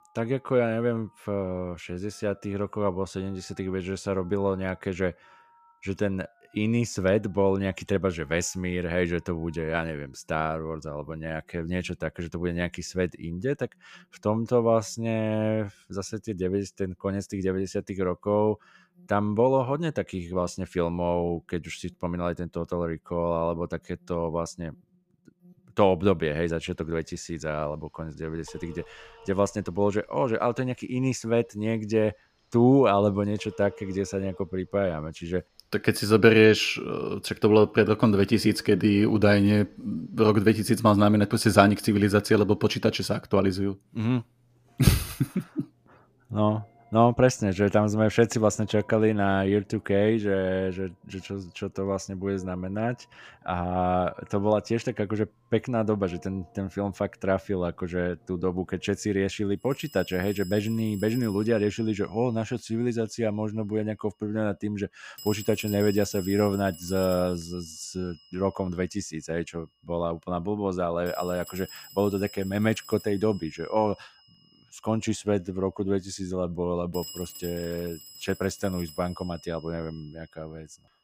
tak ako ja neviem v 60. rokoch alebo 70. vieš, že sa robilo nejaké, že, že ten iný svet bol nejaký treba, že vesmír, hej, že to bude, ja neviem, Star Wars alebo nejaké niečo také, že to bude nejaký svet inde, tak v tomto vlastne v zase 90, ten koniec tých 90. rokov tam bolo hodne takých vlastne filmov, keď už si spomínali ten Total Recall, alebo takéto vlastne to obdobie, hej, začiatok 2000 alebo koniec 90., kde, kde vlastne to bolo, že o, že, ale to je nejaký iný svet niekde tu, alebo niečo také, kde sa nejako pripájame, čiže... Tak keď si zoberieš, čo to bolo pred rokom 2000, kedy údajne rok 2000 mal znamenáť proste zánik civilizácie, lebo počítače sa aktualizujú. Mm-hmm. no. No presne, že tam sme všetci vlastne čakali na year 2k, že, že, že čo, čo to vlastne bude znamenať a to bola tiež tak akože pekná doba, že ten, ten film fakt trafil akože tú dobu, keď všetci riešili počítače, hej, že bežní ľudia riešili, že o, naša civilizácia možno bude nejako vplyvnená tým, že počítače nevedia sa vyrovnať s rokom 2000, hej, čo bola úplná blboza, ale, ale akože bolo to také memečko tej doby, že o, skončíš svet v roku 2000, alebo proste če prestanú ísť bankomaty, alebo neviem, nejaká vec.